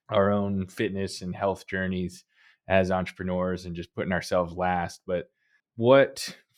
our own fitness and health journeys as entrepreneurs and just putting ourselves last. But what